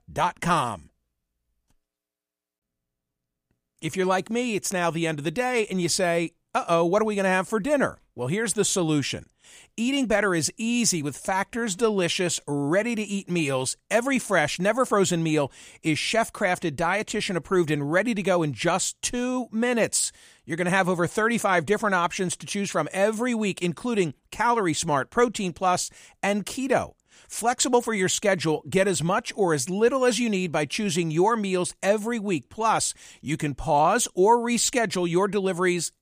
If you're like me, it's now the end of the day and you say, uh oh, what are we going to have for dinner? Well, here's the solution. Eating better is easy with factors, delicious, ready to eat meals. Every fresh, never frozen meal is chef crafted, dietitian approved, and ready to go in just two minutes. You're going to have over 35 different options to choose from every week, including Calorie Smart, Protein Plus, and Keto. Flexible for your schedule, get as much or as little as you need by choosing your meals every week. Plus, you can pause or reschedule your deliveries